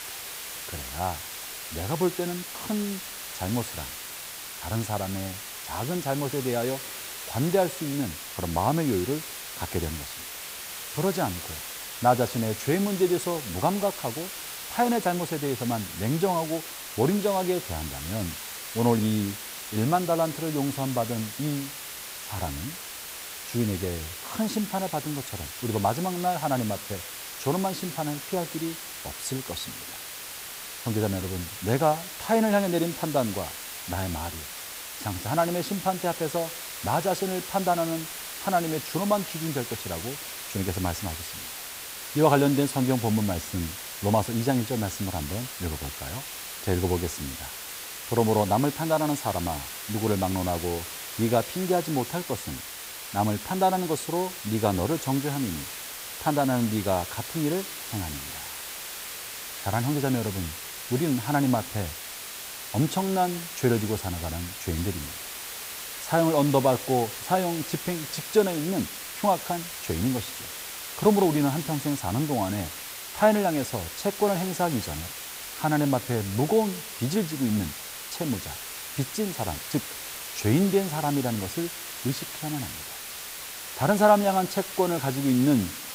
그래야 내가 볼 때는 큰 잘못을 한 다른 사람의 작은 잘못에 대하여 관대할 수 있는 그런 마음의 여유를 갖게 되는 것입니다. 그러지 않고 나 자신의 죄 문제에 대해서 무감각하고 타인의 잘못에 대해서만 냉정하고 멀 인정하게 대한다면 오늘 이 일만 달란트를 용서한 받은 이 사람이 주인에게 큰 심판을 받은 것처럼 우리도 마지막 날 하나님 앞에 주노만 심판을 피할 길이 없을 것입니다. 형제자매 여러분, 내가 타인을 향해 내린 판단과 나의 말이 장차 하나님의 심판대 앞에서 나 자신을 판단하는 하나님의 주노만 기준이 될 것이라고. 주님께서 말씀하셨습니다. 이와 관련된 성경 본문 말씀 로마서 2장 1절 말씀을 한번 읽어 볼까요? 제가 읽어 보겠습니다. 그러므로 남을 판단하는 사람아 누구를 막론하고 네가 핑계하지 못할 것은 남을 판단하는 것으로 네가 너를 정죄함이니 판단하는 네가 같은 일을 행함이니라. 사랑하는 형제자매 여러분, 우리는 하나님 앞에 엄청난 죄를 지고 살아가는 죄인들입니다. 사형을 언도받고 사형 집행 직전에 있는 흉악한 죄인인 것이죠. 그러므로 우리는 한평생 사는 동안에 타인을 향해서 채권을 행사하기 전에 하나님 앞에 무거운 빚을 지고 있는 채무자, 빚진 사람, 즉 죄인된 사람이라는 것을 의식해야만 합니다. 다른 사람을 향한 채권을 가지고 있는